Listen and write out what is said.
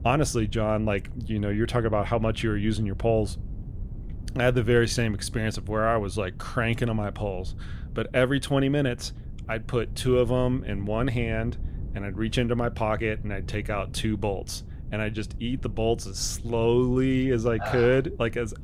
honestly, John, like you know, you're talking about how much you're using your poles. I had the very same experience of where I was like cranking on my poles but every 20 minutes i'd put two of them in one hand and i'd reach into my pocket and i'd take out two bolts and i'd just eat the bolts as slowly as i could like as